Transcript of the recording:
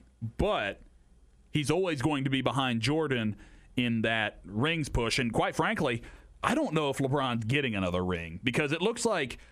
But he's always going to be behind Jordan in that rings push. And quite frankly, I don't know if LeBron's getting another ring because it looks like